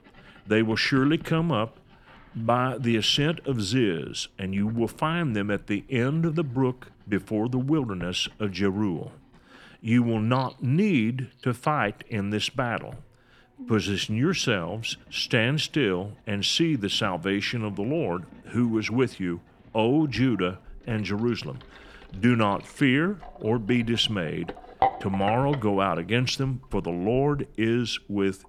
They will surely come up by the ascent of Ziz, and you will find them at the end of the brook before the wilderness of Jeruel. You will not need to fight in this battle position yourselves stand still and see the salvation of the lord who is with you o judah and jerusalem do not fear or be dismayed tomorrow go out against them for the lord is with